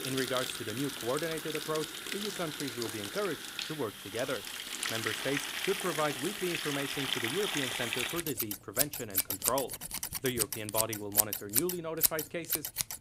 In regards to the new coordinated approach, EU countries will be encouraged to work together. Member states should provide weekly information to the European Centre for Disease Prevention and Control. The European body will monitor newly notified cases,